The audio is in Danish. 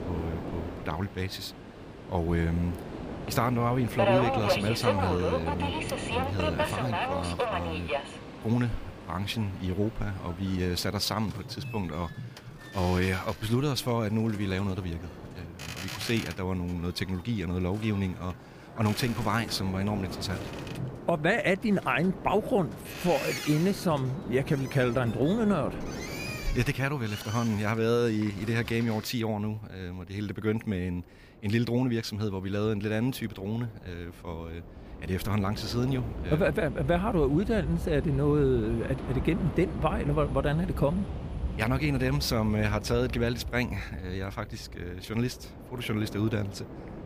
på, på, på daglig basis. Og øhm, i starten var vi en flok udviklere, som alle sammen havde, øhm, jamen, vi havde erfaring fra, fra dronebranchen i Europa, og vi øh, satte os sammen på et tidspunkt og, og, øh, og besluttede os for, at nu ville vi lave noget, der virkede. Øhm, og vi kunne se, at der var nogle, noget teknologi og noget lovgivning og, og nogle ting på vej, som var enormt interessant. Og hvad er din egen baggrund for et ende, som jeg kan vil kalde dig en -nørd? Ja, det kan du vel efterhånden. Jeg har været i, i det her game i over 10 år nu, øh, hvor det hele er begyndt med en, en lille dronevirksomhed, hvor vi lavede en lidt anden type drone. Øh, for øh, ja, det er efterhånden lang tid siden jo. Øh. Og h- h- h- hvad har du af uddannelse? Er det, noget, er det gennem den vej, eller h- hvordan er det kommet? Jeg er nok en af dem, som øh, har taget et gevaldigt spring. Jeg er faktisk øh, journalist, fotojournalist af uddannelse.